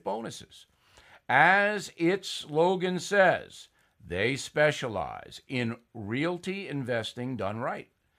bonuses. As its slogan says, they specialize in realty investing done right.